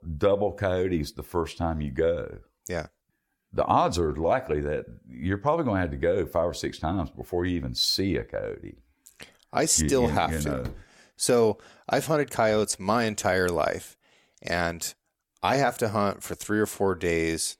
double coyotes the first time you go. Yeah. The odds are likely that you're probably going to have to go five or six times before you even see a coyote. I still you, you, have you to. Know. So I've hunted coyotes my entire life, and I have to hunt for three or four days